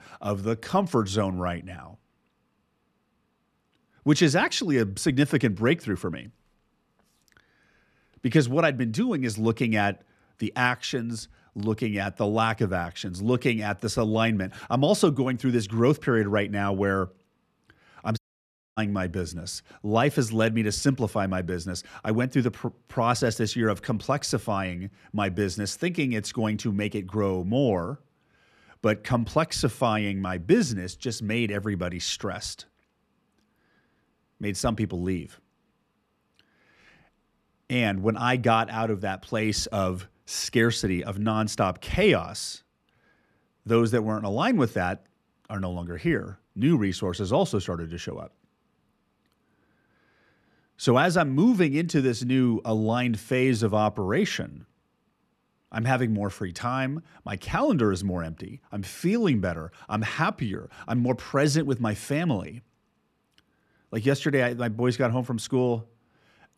of the comfort zone right now, which is actually a significant breakthrough for me. Because what I've been doing is looking at the actions, looking at the lack of actions, looking at this alignment. I'm also going through this growth period right now where. I'm simplifying my business. Life has led me to simplify my business. I went through the pr- process this year of complexifying my business, thinking it's going to make it grow more. But complexifying my business just made everybody stressed, made some people leave. And when I got out of that place of scarcity, of nonstop chaos, those that weren't aligned with that are no longer here. New resources also started to show up. So, as I'm moving into this new aligned phase of operation, I'm having more free time. My calendar is more empty. I'm feeling better. I'm happier. I'm more present with my family. Like yesterday, I, my boys got home from school